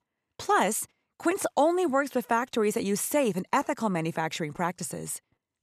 Plus, quince only works with factories that use safe and ethical manufacturing practices